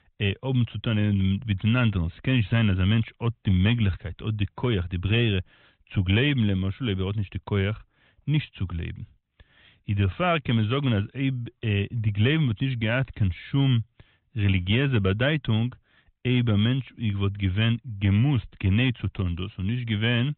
oben zu tun mit anderen. Sie kann sich sein, als ein Mensch, auch die Möglichkeit, auch die Körche, die Bräuche zu leben, auch nicht die Körche nicht zu leben. In der kann man wir, dass eben die Leben nicht geachtet kann schon religiöse Bedeutung, ein Mensch ich wird gewähn gemusst, zu tun und nicht gewähn